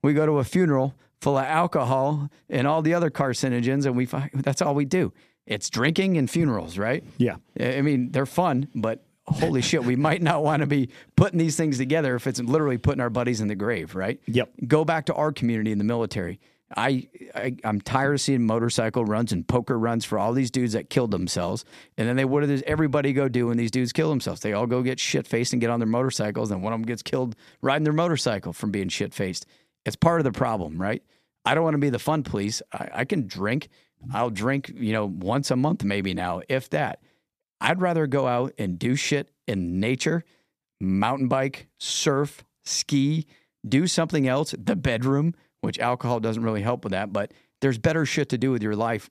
We go to a funeral full of alcohol and all the other carcinogens, and we—that's all we do. It's drinking and funerals, right? Yeah. I mean, they're fun, but. Holy shit, we might not want to be putting these things together if it's literally putting our buddies in the grave, right? Yep. Go back to our community in the military. I, I, I'm i tired of seeing motorcycle runs and poker runs for all these dudes that killed themselves. And then they, what does everybody go do when these dudes kill themselves? They all go get shit faced and get on their motorcycles. And one of them gets killed riding their motorcycle from being shit faced. It's part of the problem, right? I don't want to be the fun police. I, I can drink. I'll drink, you know, once a month, maybe now, if that. I'd rather go out and do shit in nature, mountain bike, surf, ski, do something else, the bedroom, which alcohol doesn't really help with that, but there's better shit to do with your life